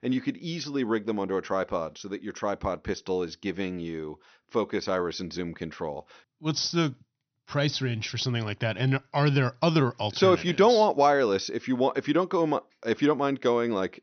And you could easily rig them onto a tripod so that your tripod pistol is giving you focus iris and zoom control. What's the price range for something like that? And are there other alternatives? So if you don't want wireless, if you want, if you don't go, if you don't mind going like